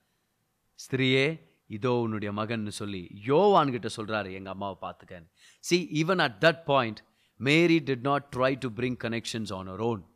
ஸ்திரியே இதோ உன்னுடைய மகன் சொல்லி யோவான்கிட்ட சொல்றாரு எங்கள் அம்மாவை C even at that point Mary did not try to bring connections on our own